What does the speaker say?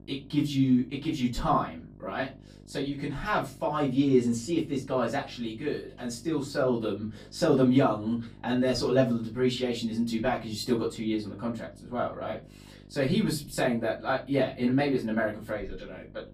it gives you it gives you time, right? So you can have five years and see if this guy is actually good, and still sell them, sell them young, and their sort of level of depreciation isn't too bad because you have still got two years on the contract as well, right? So he was saying that, like, yeah, and maybe it's an American phrase. I don't know, but